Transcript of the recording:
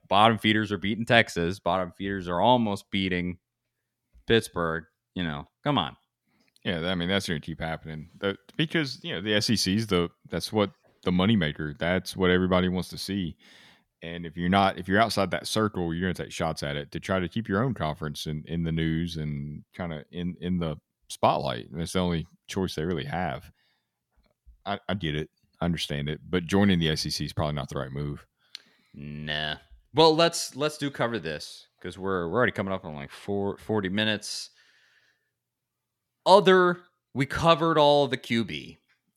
bottom feeders are beating texas bottom feeders are almost beating pittsburgh you know come on yeah i mean that's gonna keep happening because you know the sec's the that's what the moneymaker that's what everybody wants to see and if you're not if you're outside that circle you're gonna take shots at it to try to keep your own conference in in the news and kind of in in the spotlight and it's the only choice they really have I, I get it i understand it but joining the sec is probably not the right move nah well let's let's do cover this because we're we're already coming up on like four, 40 minutes other we covered all of the qb